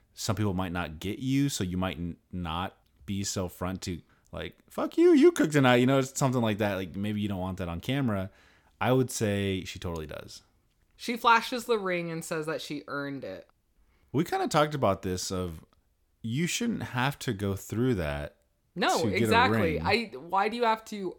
some people might not get you so you might n- not be so front to like fuck you, you cook tonight, you know, something like that. Like maybe you don't want that on camera. I would say she totally does. She flashes the ring and says that she earned it. We kind of talked about this. Of you shouldn't have to go through that. No, exactly. I. Why do you have to